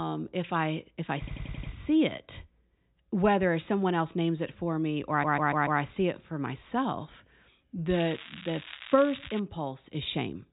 if I if I see it, whether someone else names it for me or I see it for myself, the the first impulse is shame, mm.